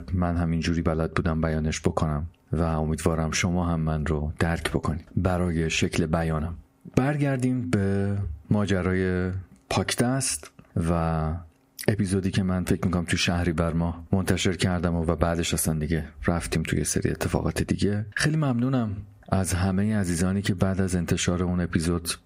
من همین جوری بلد بودم بیانش بکنم و امیدوارم شما هم من رو درک بکنید برای شکل بیانم برگردیم به ماجرای پاکدست و اپیزودی که من فکر میکنم تو شهری بر ما منتشر کردم و, و بعدش اصلا دیگه رفتیم توی یه سری اتفاقات دیگه خیلی ممنونم از همه عزیزانی که بعد از انتشار اون اپیزود